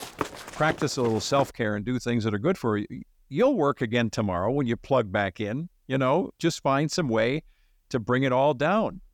practice a little self-care and do things that are good for you you'll work again tomorrow when you plug back in you know just find some way to bring it all down